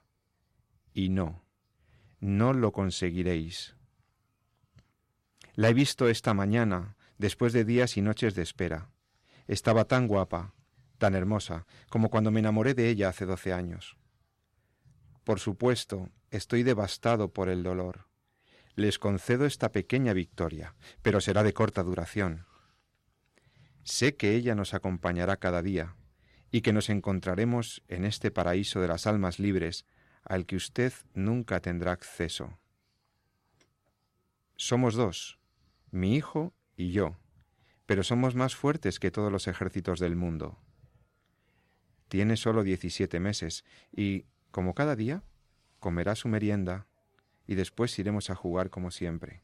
Y no, no lo conseguiréis. La he visto esta mañana, después de días y noches de espera. Estaba tan guapa, tan hermosa, como cuando me enamoré de ella hace doce años. Por supuesto, estoy devastado por el dolor. Les concedo esta pequeña victoria, pero será de corta duración. Sé que ella nos acompañará cada día y que nos encontraremos en este paraíso de las almas libres al que usted nunca tendrá acceso. Somos dos, mi hijo y yo, pero somos más fuertes que todos los ejércitos del mundo. Tiene sólo 17 meses y, como cada día, comerá su merienda. Y después iremos a jugar como siempre.